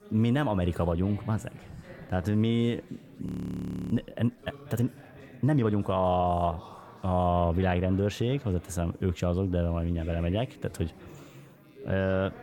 mi nem Amerika vagyunk, mazeg. Tehát mi ne, ne, tehát, nem mi vagyunk a, a világrendőrség, hozzáteszem, ők se azok, de majd mindjárt vele megyek. Tehát, hogy ö,